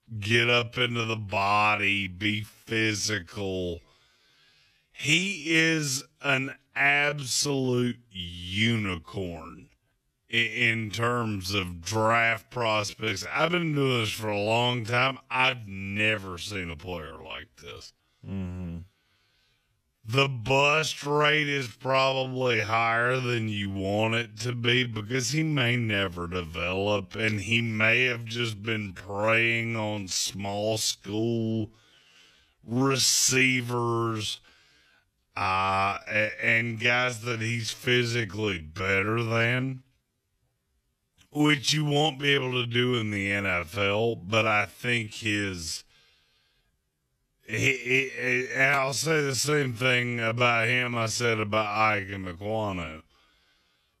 get up into the body, be physical. He is an absolute unicorn. In terms of draft prospects, I've been doing this for a long time. I've never seen a player like this. Mm-hmm. The bust rate is probably higher than you want it to be because he may never develop, and he may have just been preying on small school receivers uh, and guys that he's physically better than, which you won't be able to do in the NFL. But I think his—I'll say the same thing about him. I said about Ike McQuano.